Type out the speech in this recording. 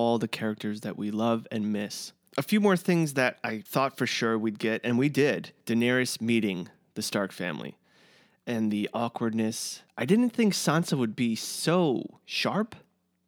the characters that we love and miss. A few more things that I thought for sure we'd get, and we did. Daenerys meeting the Stark family, and the awkwardness. I didn't think Sansa would be so sharp.